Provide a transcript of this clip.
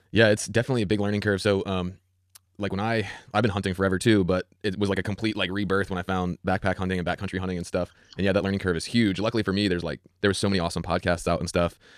yeah, it's definitely a big learning curve. So um, like when I I've been hunting forever, too, but it was like a complete like rebirth when I found backpack hunting and backcountry hunting and stuff. And, yeah, that learning curve is huge. Luckily for me, there's like there was so many awesome podcasts out and stuff.